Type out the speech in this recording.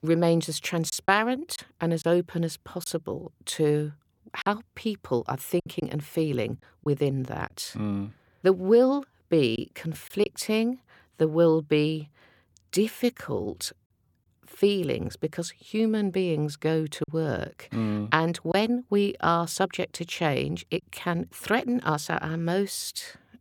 remains as transparent and as open as possible to how people are thinking and feeling within that. Mm. There will be conflicting, there will be difficult feelings because human beings go to work. Mm. And when we are subject to change, it can threaten us at our most